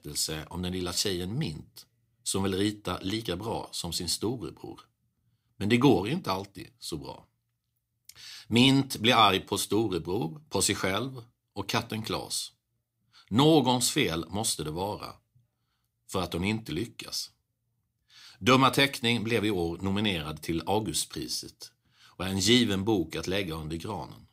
om den lilla tjejen Mint som vill rita lika bra som sin storebror men det går inte alltid så bra. Mint blir arg på storebror, på sig själv och katten Klas. Någons fel måste det vara för att de inte lyckas. Dumma teckning blev i år nominerad till Augustpriset och är en given bok att lägga under granen.